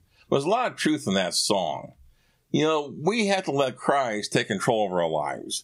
there's a lot of truth in that song. You know, we have to let Christ take control of our lives.